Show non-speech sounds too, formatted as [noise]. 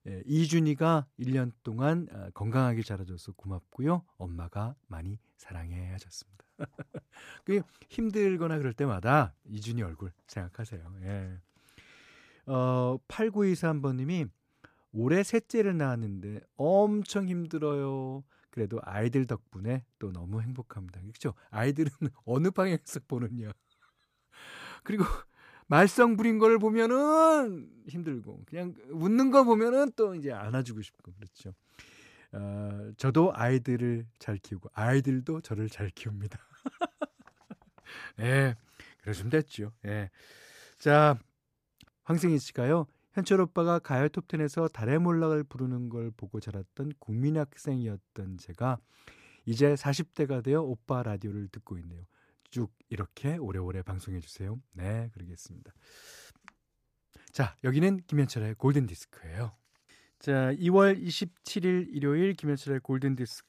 예, 이준이가 1년 동안 건강하게 자라줘서 고맙고요 엄마가 많이 사랑해 하셨습니다 [laughs] 힘들거나 그럴 때마다 이준이 얼굴 생각하세요 예. 어, 8 9 2 3번님이 올해 셋째를 낳았는데 엄청 힘들어요 그래도 아이들 덕분에 또 너무 행복합니다 그렇죠 아이들은 어느 방에서 보느냐 그리고 말썽 부린 걸 보면은 힘들고, 그냥 웃는 거 보면은 또 이제 안아주고 싶고, 그렇죠. 어, 저도 아이들을 잘 키우고, 아이들도 저를 잘 키웁니다. 예, [laughs] 네, 그러시면 됐죠. 예. 네. 자, 황승희 씨가요. 현철 오빠가 가요 톱텐에서 달의 몰락을 부르는 걸 보고 자랐던 국민학생이었던 제가 이제 40대가 되어 오빠 라디오를 듣고 있네요. 쭉 이렇게 오래오래 방송해주세요. 네, 그러겠습니다. 자, 여기는 김현철의 골든디스크예요. 자, 2월 27일 일요일 김현철의